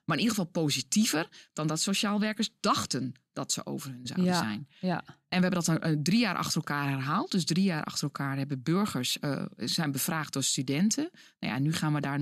Maar in ieder geval positiever dan dat sociaal werkers dachten dat ze over hun zouden ja. zijn. Ja. En we hebben dat dan drie jaar achter elkaar herhaald. Dus drie jaar achter elkaar hebben burgers uh, zijn bevraagd door studenten. Nou ja, nu gaan we daar